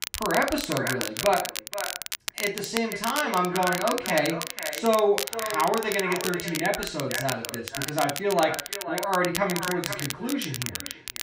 per episode, really. But at the same time, I'm going, okay, so how are they going to get 13 episodes out of this? Because I feel like we're already coming towards a conclusion here.